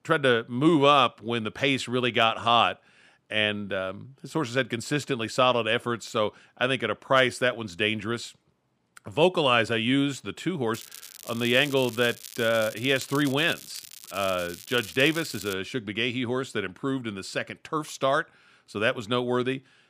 tried to move up when the pace really got hot and um, his horse has had consistently solid efforts, so I think at a price, that one's dangerous. Vocalize, I used the two horse on the angle that uh, he has three wins. Uh, Judge Davis is a Shug horse that improved in the second turf start, so that was noteworthy.